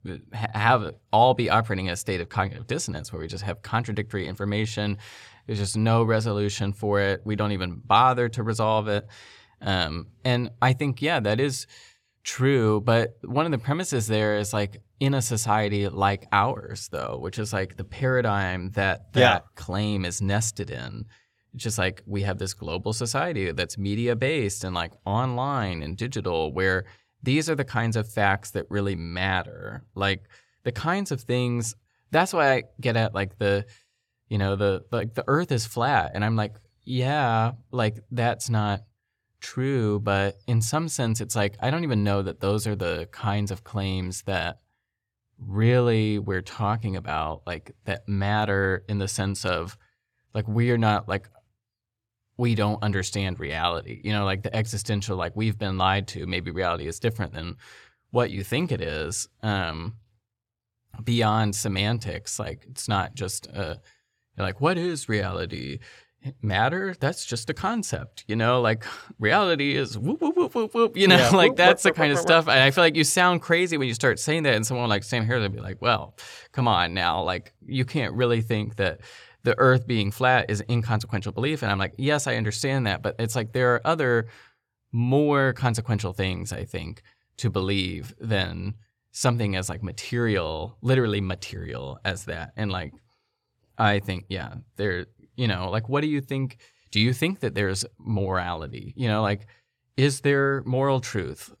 have it all be operating in a state of cognitive dissonance where we just have contradictory information there's just no resolution for it we don't even bother to resolve it um, and I think, yeah, that is true. But one of the premises there is like in a society like ours, though, which is like the paradigm that yeah. that claim is nested in, it's just like we have this global society that's media based and like online and digital, where these are the kinds of facts that really matter. Like the kinds of things that's why I get at like the, you know, the, like the earth is flat. And I'm like, yeah, like that's not. True, but in some sense, it's like I don't even know that those are the kinds of claims that really we're talking about, like that matter in the sense of like we are not like we don't understand reality, you know, like the existential, like we've been lied to, maybe reality is different than what you think it is. Um, beyond semantics, like it's not just uh, you're like what is reality. It matter, that's just a concept. You know, like reality is whoop, whoop, whoop, whoop, whoop. You know, yeah, like whoop, that's whoop, the whoop, kind whoop, of whoop, stuff. Whoop. And I feel like you sound crazy when you start saying that. And someone like Sam Harris would be like, well, come on now. Like you can't really think that the earth being flat is inconsequential belief. And I'm like, yes, I understand that. But it's like there are other more consequential things, I think, to believe than something as like material, literally material as that. And like, I think, yeah, there. You know, like, what do you think? Do you think that there's morality? You know, like, is there moral truth?